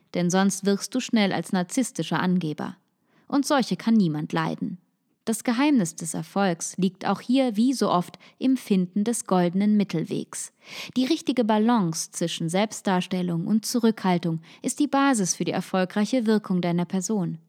denn sonst wirkst du schnell als narzisstischer Angeber. Und solche kann niemand leiden. Das Geheimnis des Erfolgs liegt auch hier wie so oft im Finden des goldenen Mittelwegs. Die richtige Balance zwischen Selbstdarstellung und Zurückhaltung ist die Basis für die erfolgreiche Wirkung deiner Person.